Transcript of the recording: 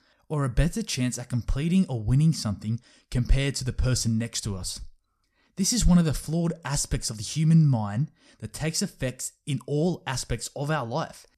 or a better chance at completing or winning something compared to the person next to us. This is one of the flawed aspects of the human mind that takes effects in all aspects of our life